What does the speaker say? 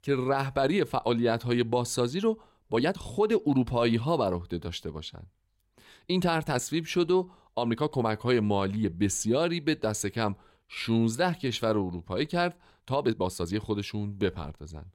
که رهبری فعالیت های بازسازی رو باید خود اروپایی ها بر عهده داشته باشند. این طرح تصویب شد و آمریکا کمک های مالی بسیاری به دست کم 16 کشور اروپایی کرد تا به بازسازی خودشون بپردازند.